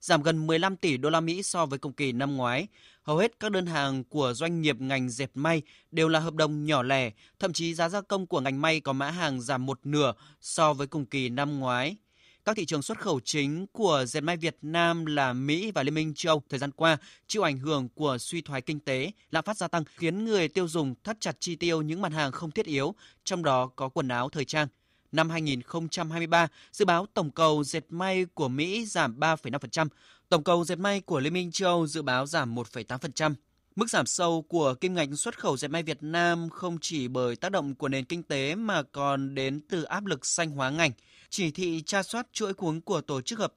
giảm gần 15 tỷ đô la Mỹ so với cùng kỳ năm ngoái. Hầu hết các đơn hàng của doanh nghiệp ngành dệt may đều là hợp đồng nhỏ lẻ, thậm chí giá gia công của ngành may có mã hàng giảm một nửa so với cùng kỳ năm ngoái. Các thị trường xuất khẩu chính của dệt may Việt Nam là Mỹ và Liên minh châu Âu. Thời gian qua, chịu ảnh hưởng của suy thoái kinh tế, lạm phát gia tăng khiến người tiêu dùng thắt chặt chi tiêu những mặt hàng không thiết yếu, trong đó có quần áo thời trang. Năm 2023, dự báo tổng cầu dệt may của Mỹ giảm 3,5%, tổng cầu dệt may của Liên minh châu Âu dự báo giảm 1,8%. Mức giảm sâu của kim ngạch xuất khẩu dệt may Việt Nam không chỉ bởi tác động của nền kinh tế mà còn đến từ áp lực xanh hóa ngành. Chỉ thị tra soát chuỗi cuốn của Tổ chức Hợp